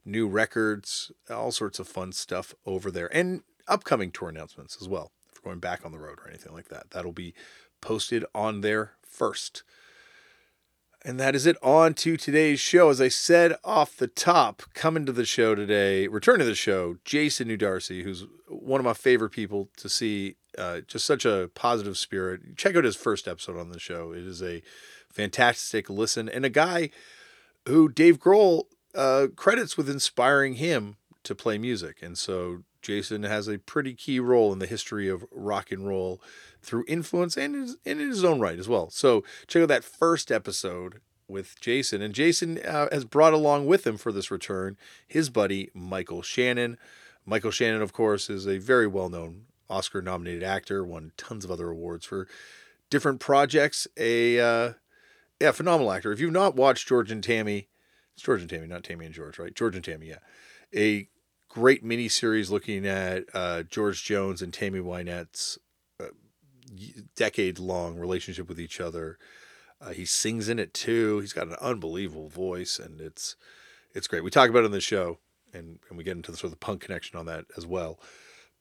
new records, all sorts of fun stuff over there, and upcoming tour announcements as well. If we're going back on the road or anything like that, that'll be posted on there first. And that is it on to today's show. As I said off the top, coming to the show today, return to the show, Jason New Darcy, who's one of my favorite people to see, uh, just such a positive spirit. Check out his first episode on the show. It is a fantastic listen, and a guy who Dave Grohl uh, credits with inspiring him to play music. And so. Jason has a pretty key role in the history of rock and roll, through influence and in his own right as well. So check out that first episode with Jason, and Jason uh, has brought along with him for this return his buddy Michael Shannon. Michael Shannon, of course, is a very well-known Oscar-nominated actor, won tons of other awards for different projects. A, uh, yeah, phenomenal actor. If you've not watched George and Tammy, it's George and Tammy, not Tammy and George, right? George and Tammy, yeah. A great mini series looking at uh, George Jones and Tammy Wynette's uh, decade long relationship with each other. Uh, he sings in it too. He's got an unbelievable voice and it's, it's great. We talk about it in the show and, and we get into the sort of the punk connection on that as well.